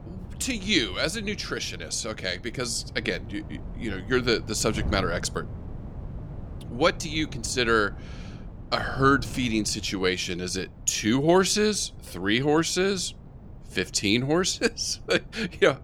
to you as a nutritionist, okay, because again, you, you know you're the the subject matter expert. What do you consider a herd feeding situation? Is it two horses, three horses? 15 horses like,